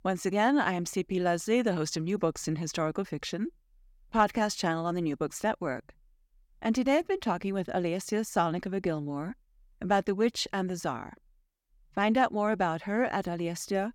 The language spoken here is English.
Once again, I am C.P. Leslie, the host of New Books in Historical Fiction, podcast channel on the New Books Network. And today I've been talking with Alistia of a Gilmore about the Witch and the Tsar. Find out more about her at